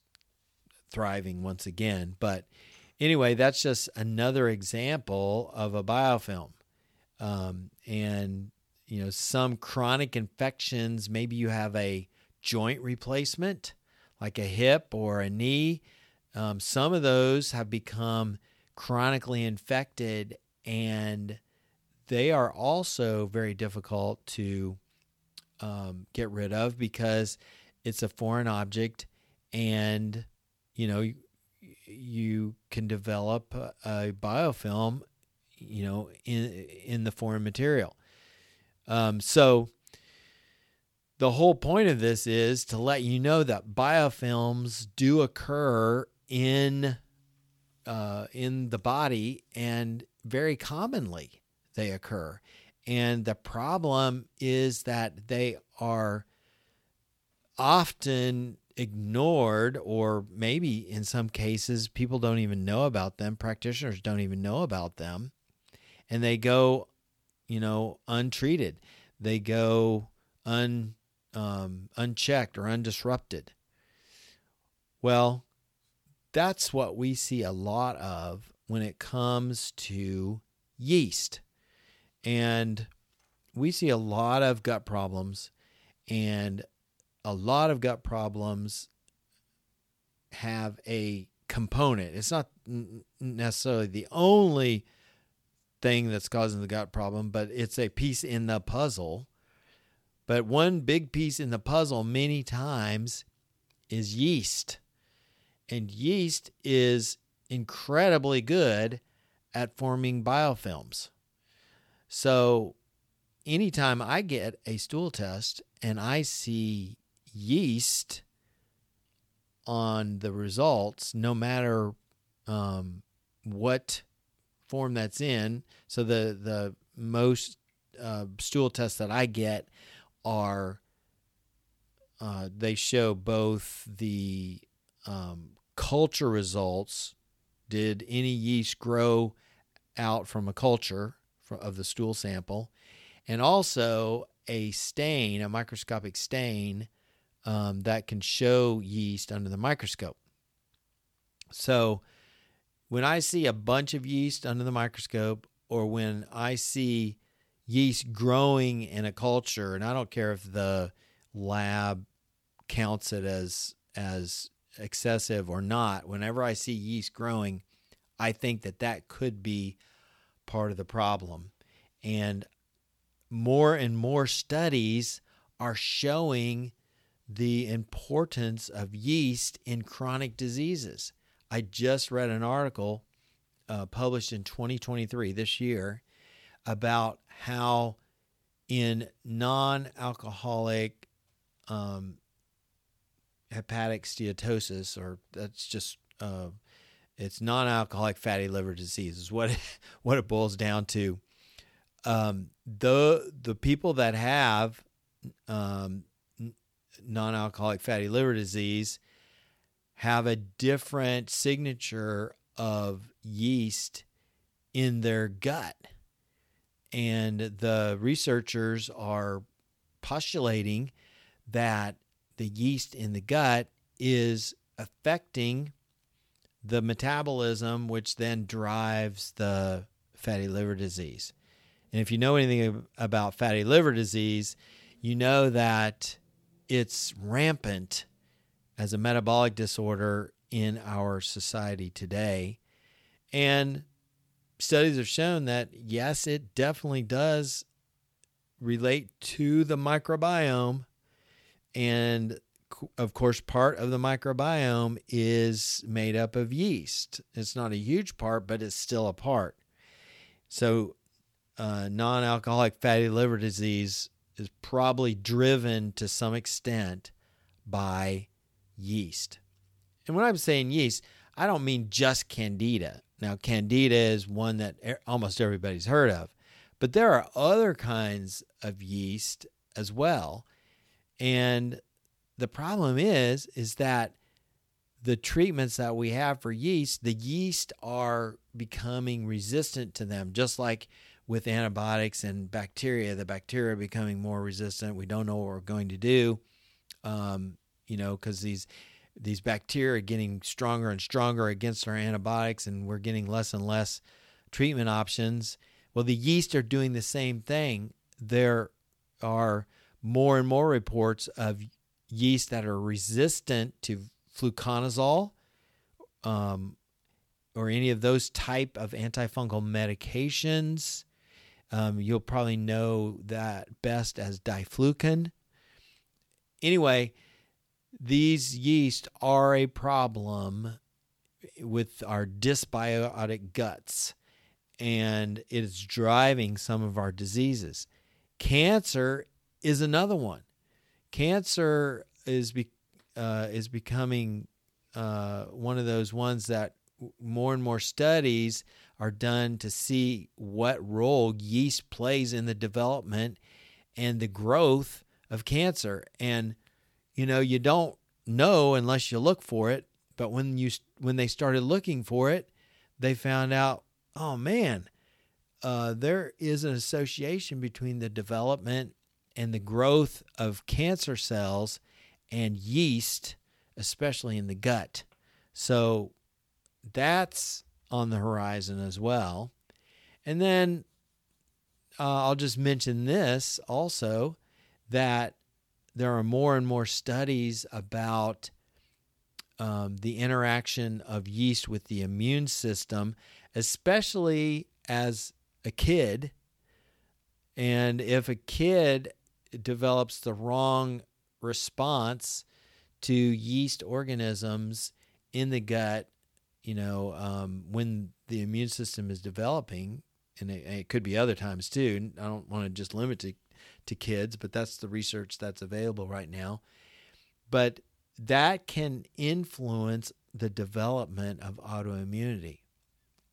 thriving once again. But anyway, that's just another example of a biofilm. Um, and, you know, some chronic infections, maybe you have a joint replacement like a hip or a knee. Um, some of those have become chronically infected, and they are also very difficult to um, get rid of because it's a foreign object, and, you know, you, you can develop a biofilm. You know, in, in the foreign material. Um, so, the whole point of this is to let you know that biofilms do occur in, uh, in the body and very commonly they occur. And the problem is that they are often ignored, or maybe in some cases, people don't even know about them, practitioners don't even know about them. And they go, you know, untreated. They go un, um, unchecked or undisrupted. Well, that's what we see a lot of when it comes to yeast. And we see a lot of gut problems. And a lot of gut problems have a component. It's not necessarily the only... Thing that's causing the gut problem, but it's a piece in the puzzle. But one big piece in the puzzle, many times, is yeast. And yeast is incredibly good at forming biofilms. So anytime I get a stool test and I see yeast on the results, no matter um, what. Form that's in so the the most uh, stool tests that I get are uh, they show both the um, culture results did any yeast grow out from a culture for, of the stool sample and also a stain a microscopic stain um, that can show yeast under the microscope so. When I see a bunch of yeast under the microscope, or when I see yeast growing in a culture, and I don't care if the lab counts it as, as excessive or not, whenever I see yeast growing, I think that that could be part of the problem. And more and more studies are showing the importance of yeast in chronic diseases. I just read an article uh, published in 2023 this year about how in non-alcoholic um, hepatic steatosis, or that's just uh, it's non-alcoholic fatty liver disease. Is what what it boils down to. Um, the The people that have um, non-alcoholic fatty liver disease. Have a different signature of yeast in their gut. And the researchers are postulating that the yeast in the gut is affecting the metabolism, which then drives the fatty liver disease. And if you know anything about fatty liver disease, you know that it's rampant as a metabolic disorder in our society today. and studies have shown that, yes, it definitely does relate to the microbiome. and, of course, part of the microbiome is made up of yeast. it's not a huge part, but it's still a part. so uh, non-alcoholic fatty liver disease is probably driven to some extent by Yeast, and when I'm saying yeast, I don't mean just Candida. Now, Candida is one that almost everybody's heard of, but there are other kinds of yeast as well. And the problem is, is that the treatments that we have for yeast, the yeast are becoming resistant to them, just like with antibiotics and bacteria, the bacteria are becoming more resistant. We don't know what we're going to do. Um, you know, because these, these bacteria are getting stronger and stronger against our antibiotics and we're getting less and less treatment options. well, the yeast are doing the same thing. there are more and more reports of yeast that are resistant to fluconazole um, or any of those type of antifungal medications. Um, you'll probably know that best as diflucan. anyway, these yeast are a problem with our dysbiotic guts, and it's driving some of our diseases. Cancer is another one. Cancer is be uh, is becoming uh, one of those ones that more and more studies are done to see what role yeast plays in the development and the growth of cancer and you know you don't know unless you look for it but when you when they started looking for it they found out oh man uh, there is an association between the development and the growth of cancer cells and yeast especially in the gut so that's on the horizon as well and then uh, i'll just mention this also that there are more and more studies about um, the interaction of yeast with the immune system especially as a kid and if a kid develops the wrong response to yeast organisms in the gut you know um, when the immune system is developing and it, it could be other times too i don't want to just limit to to kids, but that's the research that's available right now. But that can influence the development of autoimmunity.